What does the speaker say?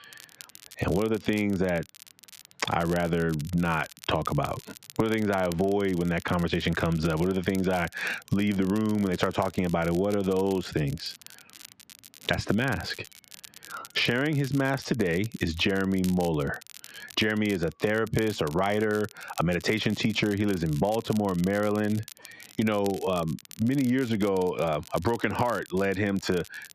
And what are the things that I rather not talk about? What are the things I avoid when that conversation comes up? What are the things I leave the room when they start talking about it? What are those things? That's the mask. Sharing his mask today is Jeremy Moeller. Jeremy is a therapist, a writer, a meditation teacher. He lives in Baltimore, Maryland. You know, um, many years ago, uh, a broken heart led him to,